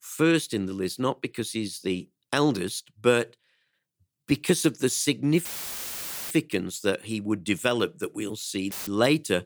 first in the list, not because he's the eldest, but because of the significance that he would develop, that we'll see later